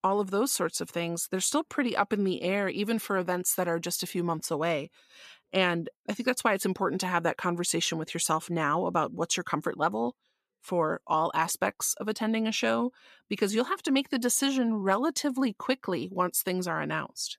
all of those sorts of things. They're still pretty up in the air, even for events that are just a few months away. And I think that's why it's important to have that conversation with yourself now about what's your comfort level for all aspects of attending a show, because you'll have to make the decision relatively quickly once things are announced.